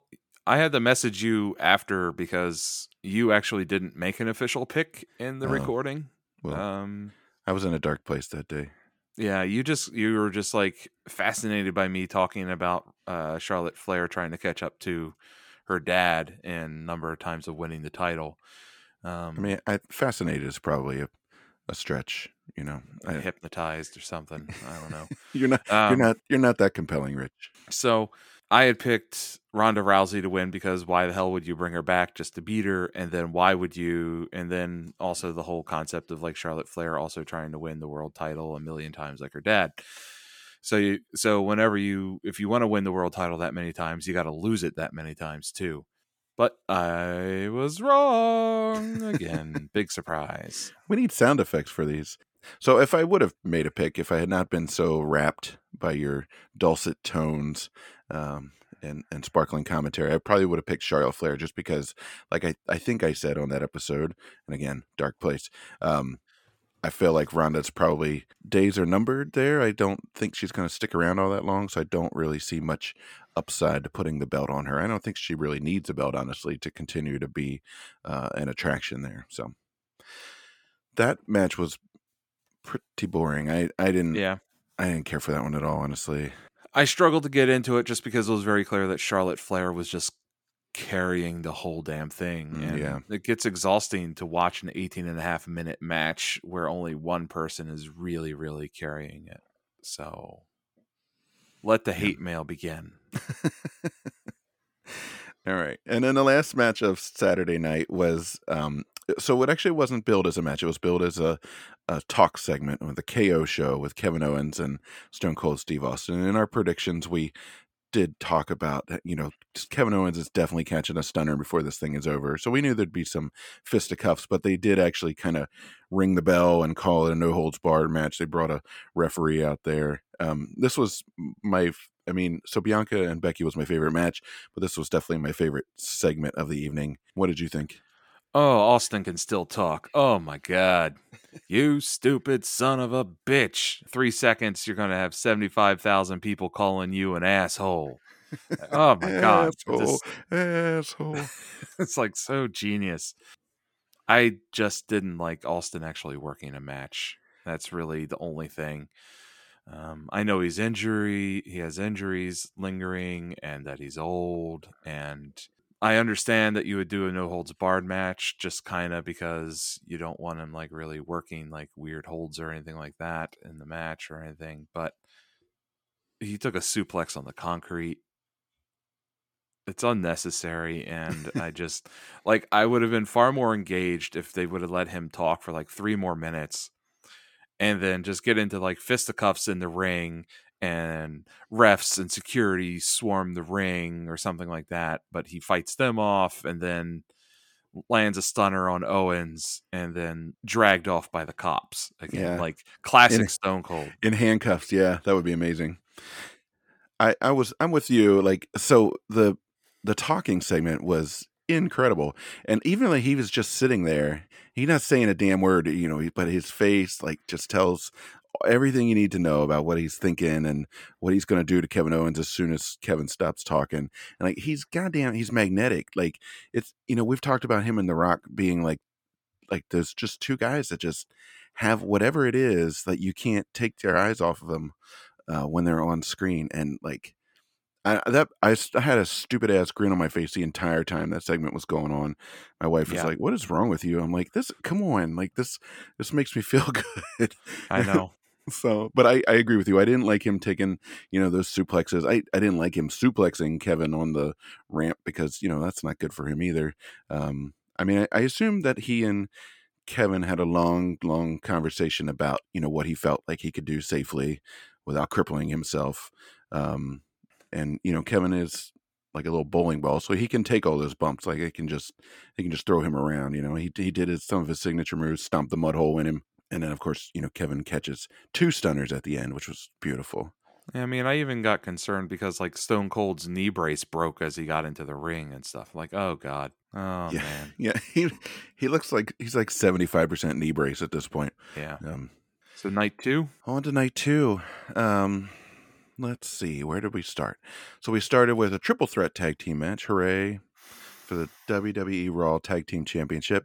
I had to message you after because. You actually didn't make an official pick in the uh, recording. Well, um, I was in a dark place that day. Yeah, you just you were just like fascinated by me talking about uh, Charlotte Flair trying to catch up to her dad and number of times of winning the title. Um, I mean, I, fascinated is probably a, a stretch. You know, I, I hypnotized or something. I don't know. you're not. Um, you're not. You're not that compelling, Rich. So. I had picked Ronda Rousey to win because why the hell would you bring her back just to beat her, and then why would you? And then also the whole concept of like Charlotte Flair also trying to win the world title a million times like her dad. So you, so whenever you, if you want to win the world title that many times, you got to lose it that many times too. But I was wrong again. big surprise. We need sound effects for these. So if I would have made a pick, if I had not been so wrapped by your dulcet tones. Um and and sparkling commentary. I probably would have picked Charlotte Flair just because, like I I think I said on that episode. And again, dark place. Um, I feel like Ronda's probably days are numbered there. I don't think she's going to stick around all that long. So I don't really see much upside to putting the belt on her. I don't think she really needs a belt, honestly, to continue to be uh an attraction there. So that match was pretty boring. I I didn't yeah I didn't care for that one at all, honestly. I struggled to get into it just because it was very clear that Charlotte Flair was just carrying the whole damn thing. And yeah, it gets exhausting to watch an 18 and a half minute match where only one person is really, really carrying it. So let the hate yeah. mail begin. All right. And then the last match of Saturday night was. Um so it actually wasn't billed as a match. It was billed as a, a talk segment with the KO show with Kevin Owens and Stone Cold Steve Austin. And in our predictions, we did talk about, you know, Kevin Owens is definitely catching a stunner before this thing is over. So we knew there'd be some fisticuffs, but they did actually kind of ring the bell and call it a no holds barred match. They brought a referee out there. Um This was my, I mean, so Bianca and Becky was my favorite match, but this was definitely my favorite segment of the evening. What did you think? Oh, Austin can still talk. Oh my God, you stupid son of a bitch! Three seconds, you're gonna have seventy five thousand people calling you an asshole. Oh my God, asshole! It's, just... it's like so genius. I just didn't like Austin actually working a match. That's really the only thing. Um, I know he's injury. He has injuries lingering, and that he's old and. I understand that you would do a no holds barred match just kind of because you don't want him like really working like weird holds or anything like that in the match or anything. But he took a suplex on the concrete, it's unnecessary. And I just like I would have been far more engaged if they would have let him talk for like three more minutes and then just get into like fisticuffs in the ring. And refs and security swarm the ring or something like that, but he fights them off and then lands a stunner on Owens and then dragged off by the cops. Again, yeah. like classic in, Stone Cold. In handcuffs, yeah, that would be amazing. I, I was I'm with you. Like so the the talking segment was incredible. And even though like he was just sitting there, he's not saying a damn word, you know, but his face like just tells Everything you need to know about what he's thinking and what he's going to do to Kevin Owens as soon as Kevin stops talking, and like he's goddamn, he's magnetic. Like it's you know we've talked about him and The Rock being like like there's just two guys that just have whatever it is that you can't take their eyes off of them uh, when they're on screen, and like I, that I, I had a stupid ass grin on my face the entire time that segment was going on. My wife yeah. was like, "What is wrong with you?" I'm like, "This come on, like this this makes me feel good." I know. So, but I I agree with you. I didn't like him taking you know those suplexes. I, I didn't like him suplexing Kevin on the ramp because you know that's not good for him either. Um, I mean I, I assume that he and Kevin had a long long conversation about you know what he felt like he could do safely without crippling himself. Um, and you know Kevin is like a little bowling ball, so he can take all those bumps. Like it can just he can just throw him around. You know he he did his, some of his signature moves, stomp the mud hole in him. And then, of course, you know Kevin catches two stunners at the end, which was beautiful. Yeah, I mean, I even got concerned because like Stone Cold's knee brace broke as he got into the ring and stuff. Like, oh god, oh yeah. man, yeah, he he looks like he's like seventy five percent knee brace at this point. Yeah. Um, so night two on to night two. Um, let's see where did we start? So we started with a triple threat tag team match. Hooray! For the WWE Raw Tag Team Championship,